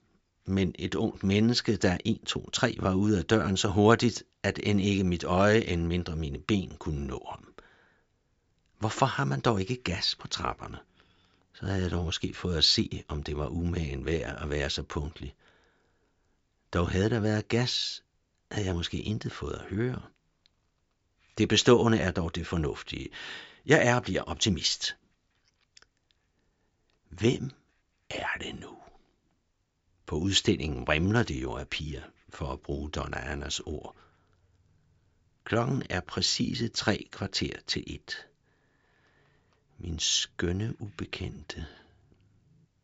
men et ungt menneske, der en, to, tre var ude af døren så hurtigt, at end ikke mit øje, end mindre mine ben kunne nå ham. Hvorfor har man dog ikke gas på trapperne? Så havde jeg dog måske fået at se, om det var umagen værd at være så punktlig. Dog havde der været gas, havde jeg måske intet fået at høre. Det bestående er dog det fornuftige. Jeg er og bliver optimist. Hvem er det nu? På udstillingen rimler det jo af piger, for at bruge Donna Anders ord. Klokken er præcise tre kvarter til et. Min skønne ubekendte.